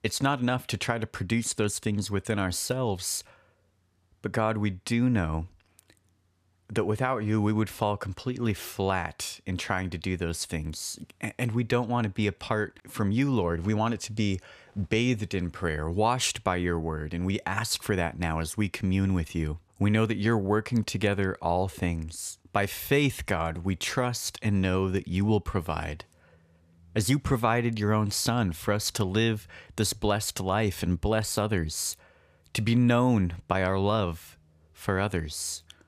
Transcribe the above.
it's not enough to try to produce those things within ourselves. But God, we do know that without you, we would fall completely flat in trying to do those things. And we don't want to be apart from you, Lord. We want it to be bathed in prayer, washed by your word. And we ask for that now as we commune with you. We know that you're working together all things. By faith, God, we trust and know that you will provide. As you provided your own son for us to live this blessed life and bless others, to be known by our love for others.